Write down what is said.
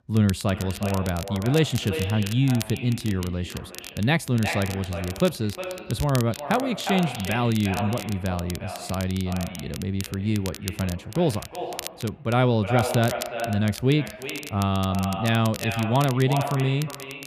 lunar cycle is more about the relationships and how you fit into your relationships. The next lunar cycle, which is the eclipses, is more about how we exchange value and what we value in society, and you know maybe for you what your financial goals are. So, but I will address that in the next week. Um now if you want a reading for me